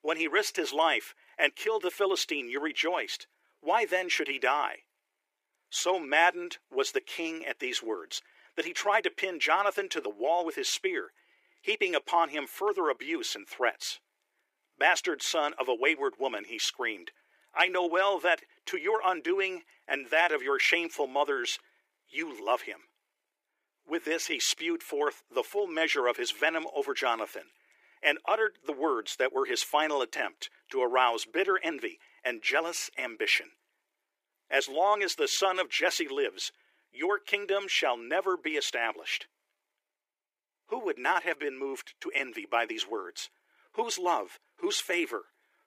When he risked his life, and killed the Philistine, you rejoiced. Why then should he die? So maddened was the king at these words that he tried to pin Jonathan to the wall with his spear, heaping upon him further abuse and threats. Bastard son of a wayward woman, he screamed, I know well that, to your undoing and that of your shameful mothers, you love him. With this, he spewed forth the full measure of his venom over Jonathan, and uttered the words that were his final attempt. To arouse bitter envy and jealous ambition. As long as the son of Jesse lives, your kingdom shall never be established. Who would not have been moved to envy by these words? Whose love, whose favor,